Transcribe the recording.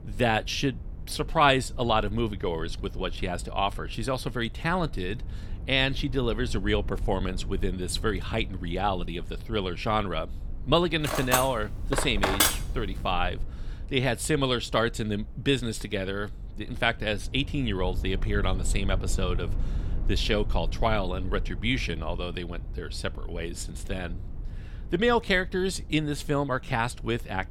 that should surprise a lot of moviegoers with what she has to offer. She's also very talented and she delivers a real performance within this very heightened reality of the thriller genre. Mulligan and Fennell are the same age, 35. They had similar starts in the business together. In fact, as 18-year-olds, they appeared on the same episode of this show called Trial and Retribution, although they went their separate ways since then. The male characters in this film are cast with